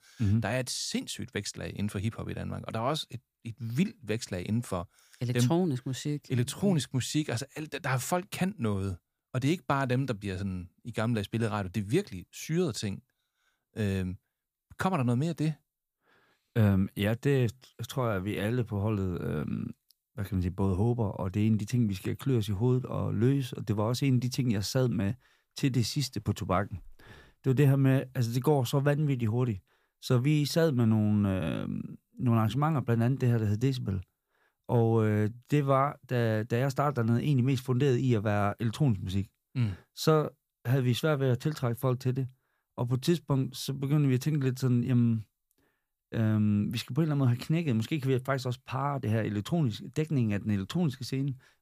Der er et sindssygt vækstlag inden for hiphop i Danmark, og der er også et, et vildt vækstlag inden for... Elektronisk dem. musik. Elektronisk mm. musik. Altså, der har folk kendt noget, og det er ikke bare dem, der bliver sådan i gamle dage spillet det er virkelig syrede ting. Øhm, kommer der noget mere af det? Øhm, ja, det tror jeg, at vi alle på holdet... Øhm hvad kan man sige? Både håber, og det er en af de ting, vi skal klø i hovedet og løse. Og det var også en af de ting, jeg sad med til det sidste på tobakken. Det var det her med, altså det går så vanvittigt hurtigt. Så vi sad med nogle, øh, nogle arrangementer, blandt andet det her, der hedder Decibel. Og øh, det var, da, da jeg startede, noget egentlig mest funderet i at være elektronisk musik. Mm. Så havde vi svært ved at tiltrække folk til det. Og på et tidspunkt, så begyndte vi at tænke lidt sådan, jamen Øhm, vi skal på en eller anden måde have knækket. Måske kan vi faktisk også parre det her elektroniske dækning af den elektroniske scene